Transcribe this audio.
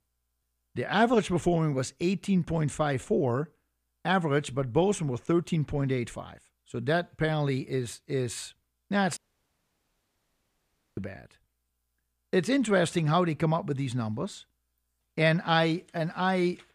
The average performing was 18.54 average, but Boseman was 13.85. So that apparently is is now nah, it's too bad. It's interesting how they come up with these numbers. And I and I